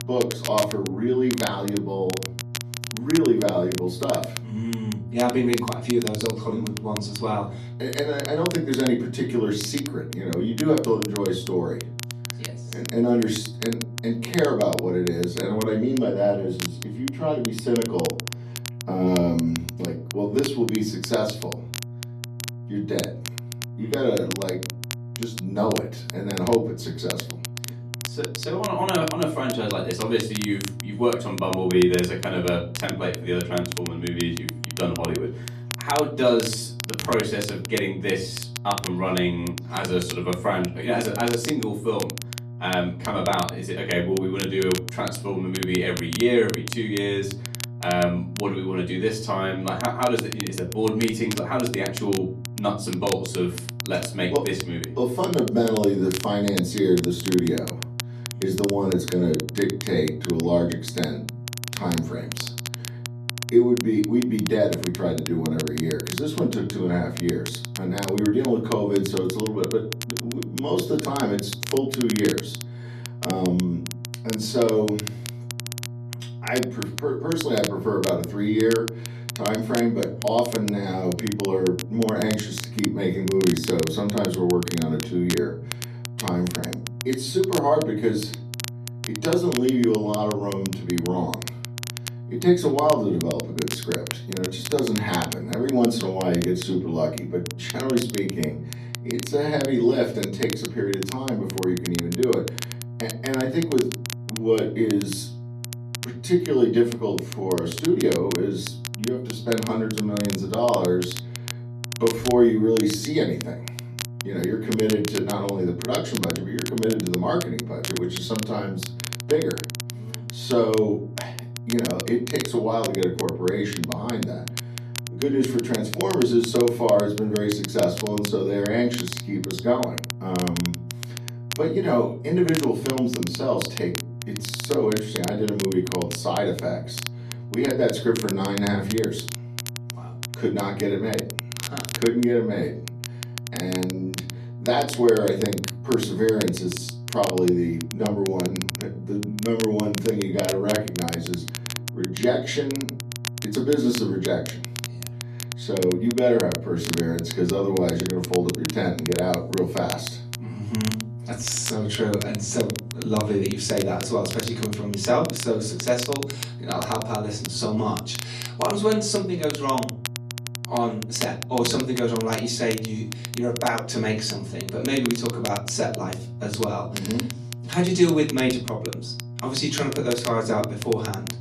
books offer really valuable really valuable stuff mm. yeah i've been reading quite a few of those old hollywood mm. ones as well and, and I, I don't think there's any particular secret you know you do have to enjoy a story yes and, and understand and care about what it is and what i mean by that is is if you try to be cynical um like well this will be successful you're dead mm. you gotta like just know it and then hope it's successful so, so on a, on, a, on a franchise like this, obviously you've, you've worked on Bumblebee. There's a kind of a template for the other Transformer movies. You've, you've done Hollywood. How does the process of getting this up and running as a, sort of a, franch- you know, as, a as a single film, um, come about? Is it okay? Well, we want to do a Transformer movie every year, every two years. Um, what do we want to do this time? Like, how, how does the, you know, is there board meetings? Like, how does the actual nuts and bolts of let's make well, this movie? Well, fundamentally, the financier, the studio. Is the one that's going to dictate to a large extent timeframes. It would be we'd be dead if we tried to do one every year because this one took two and a half years. And now we were dealing with COVID, so it's a little bit. But most of the time, it's full two years. Um, And so, I personally I prefer about a three year time frame. But Mm -hmm. often now people are more anxious to keep making movies, so sometimes we're working on a two year time frame it's super hard because it doesn't leave you a lot of room to be wrong. it takes a while to develop a good script. you know, it just doesn't happen. every once in a while you get super lucky, but generally speaking, it's a heavy lift and takes a period of time before you can even do it. and, and i think with what is particularly difficult for a studio is you have to spend hundreds of millions of dollars before you really see anything. You know, you're committed to not only the production budget, but you're committed to the marketing budget, which is sometimes bigger. Mm. So, you know, it takes a while to get a corporation behind that. The good news for Transformers is so far it's been very successful. And so they are anxious to keep us going. Um, but, you know, individual films themselves take it's so interesting. I did a movie called Side Effects. Mm-hmm. We had that script for nine and a half years. Wow. Could not get it made. Huh. Couldn't get it made. And that's where I think perseverance is probably the number one, the number one thing you got to recognize is rejection. It's a business of rejection, yeah. So you better have perseverance because otherwise you're going to fold up your tent and get out real fast. Mm -hmm. That's so true and so lovely that you say that as well, especially coming from yourself, so successful. That'll help our listeners so much. What happens when something goes wrong? On a set, or mm-hmm. something goes on like you say, you you're about to make something, but maybe we talk about set life as well. Mm-hmm. How do you deal with major problems? Obviously, you're trying to put those fires out beforehand,